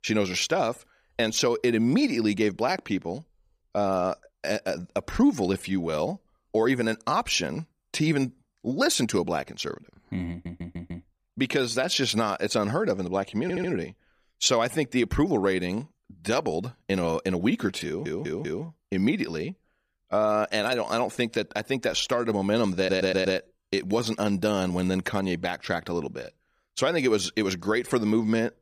she knows her stuff and so it immediately gave black people uh approval, if you will, or even an option to even listen to a black conservative mm-hmm. because that's just not it's unheard of in the black community. So I think the approval rating doubled in a, in a week or two immediately uh, and I don't I don't think that I think that started a momentum that it wasn't undone when then Kanye backtracked a little bit. So I think it was it was great for the movement.